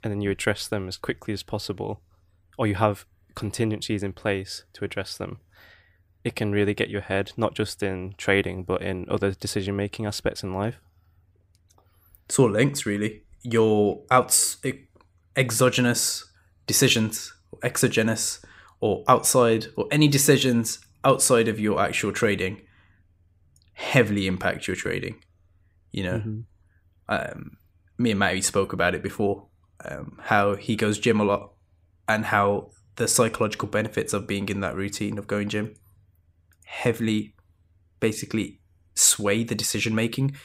and then you address them as quickly as possible, or you have contingencies in place to address them, it can really get your head not just in trading but in other decision making aspects in life. It's all links, really. Your outs. It- exogenous decisions or exogenous or outside or any decisions outside of your actual trading heavily impact your trading you know mm-hmm. um me and Matty spoke about it before um how he goes gym a lot and how the psychological benefits of being in that routine of going gym heavily basically sway the decision making